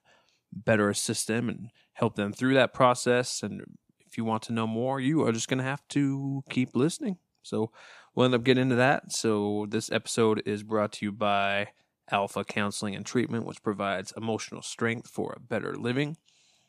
better assist them and help them through that process. And if you want to know more, you are just going to have to keep listening. So, we'll end up getting into that. So, this episode is brought to you by Alpha Counseling and Treatment, which provides emotional strength for a better living